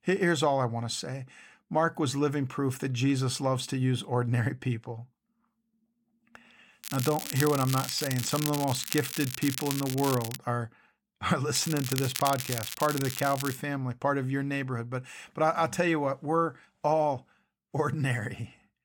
here's all i want to say Mark was living proof that Jesus loves to use ordinary people. Now, don't hear what I'm not saying. Some of the most gifted people in the world are are listening to this podcast, part of the Calvary family, part of your neighborhood. But, but I, I'll tell you what: we're all ordinary.